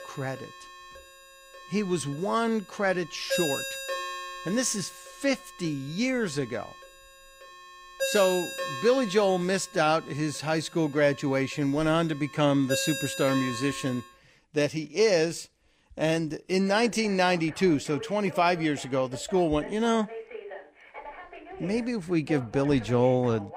credit he was one credit short and this is 50 years ago so billy joel missed out his high school graduation went on to become the superstar musician that he is. And in 1992, so 25 years ago, the school went, you know, maybe if we give Billy Joel a